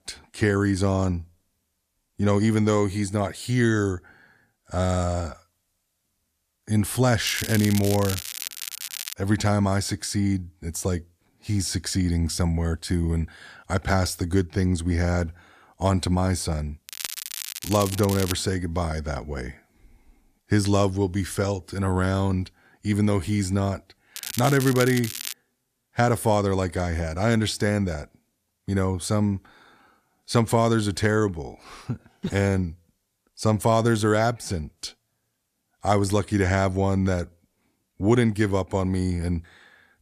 carries on you know, even though he's not here, uh, in flesh anymore, every time I succeed, it's like he's succeeding somewhere too, and I pass the good things we had on to my son. Love don't ever say goodbye that way. His love will be felt and around, even though he's not. Not everybody had a father like I had. I understand that. You know, some some fathers are terrible. and some fathers are absent. I was lucky to have one that wouldn't give up on me and